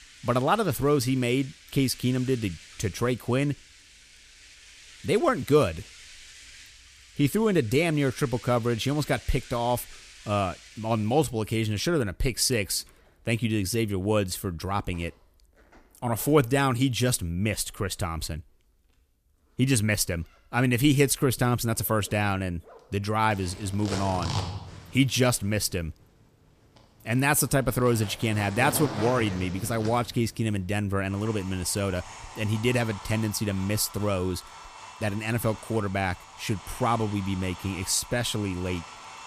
but a lot of the throws he made, Case Keenum did to, to Trey Quinn, they weren't good. He threw into damn near triple coverage. He almost got picked off uh, on multiple occasions. It should have been a pick six. Thank you to Xavier Woods for dropping it. On a fourth down, he just missed Chris Thompson. He just missed him. I mean, if he hits Chris Thompson, that's a first down and the drive is, is moving on. He just missed him. And that's the type of throws that you can't have. That's what worried me because I watched Case Keenum in Denver and a little bit in Minnesota, and he did have a tendency to miss throws that an NFL quarterback should probably be making, especially late